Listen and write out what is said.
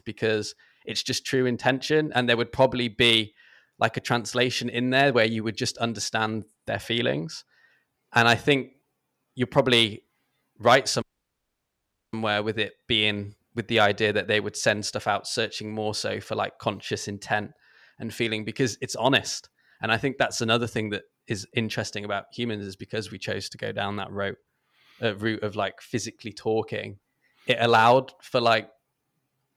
because it's just true intention, and there would probably be like a translation in there where you would just understand their feelings and i think you're probably right somewhere with it being with the idea that they would send stuff out searching more so for like conscious intent and feeling because it's honest and i think that's another thing that is interesting about humans is because we chose to go down that route a uh, route of like physically talking it allowed for like